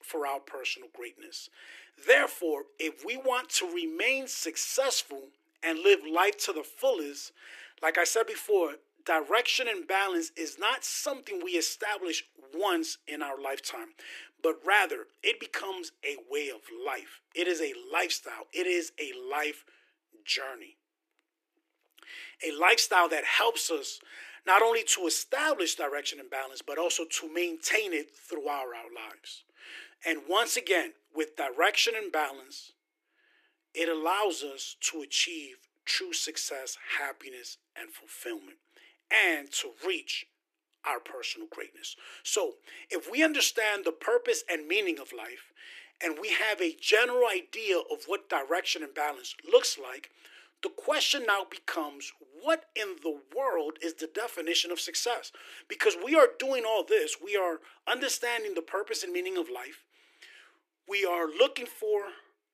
for our personal greatness. Therefore, if we want to remain successful and live life to the fullest, like I said before, direction and balance is not something we establish once in our lifetime, but rather it becomes a way of life. It is a lifestyle, it is a life journey. A lifestyle that helps us not only to establish direction and balance, but also to maintain it throughout our lives. And once again, with direction and balance, it allows us to achieve true success, happiness, and fulfillment and to reach our personal greatness. So, if we understand the purpose and meaning of life and we have a general idea of what direction and balance looks like, the question now becomes what in the world is the definition of success? Because we are doing all this, we are understanding the purpose and meaning of life, we are looking for